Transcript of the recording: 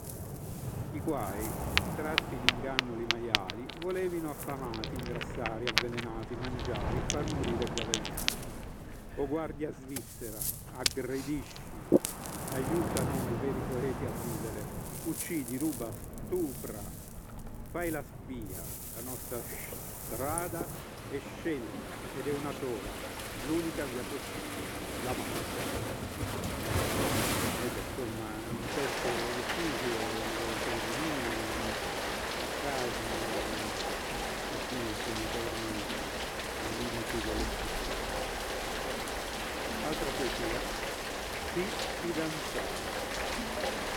i quali, tratti in inganno li maiali, volevino affamati, ingrassati, avvelenati, mangiari, far morire e guadagnare. O guardia svizzera, aggredisci, aiuta noi veri poeti a vivere. Uccidi, ruba, stupra, fai la spia. La nostra strada è scelta ed è una sola, l'unica via possibile, la morte. Ed è insomma un testo difficile dove c'è ironia, sarcasmo e persino insomma termini ai limiti dell'offesa. Altra poesia si fidanzava.